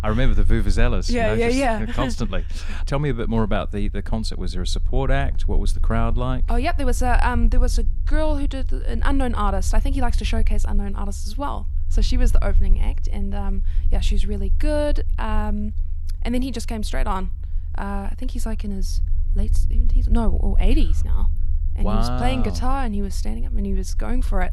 I remember the Vuvuzelas. Yeah, you know, yeah, just yeah. Constantly, tell me a bit more about the the concert. Was there a support act? What was the crowd like? Oh, yep there was a um, there was a girl who did an unknown artist. I think he likes to showcase unknown artists as well. So she was the opening act, and um, yeah, she's really good. Um, and then he just came straight on. Uh, I think he's like in his late seventies, no, or eighties now and wow. he was playing guitar and he was standing up and he was going for it